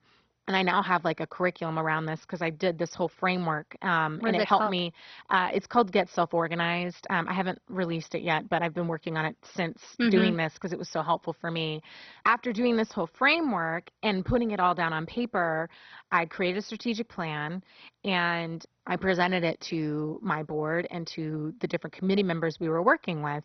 and i now have like a curriculum around this because i did this whole framework um, and it, it helped called? me uh, it's called get self organized um, i haven't released it yet but i've been working on it since mm-hmm. doing this because it was so helpful for me after doing this whole framework and putting it all down on paper i created a strategic plan and i presented it to my board and to the different committee members we were working